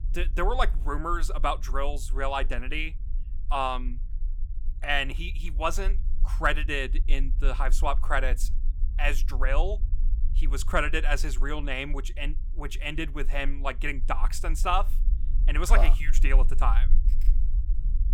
th- there were like rumors about Drill's real identity, um, and he, he wasn't credited in the hive swap credits as drill he was credited as his real name which and en- which ended with him like getting doxxed and stuff and it was like huh. a huge deal at the time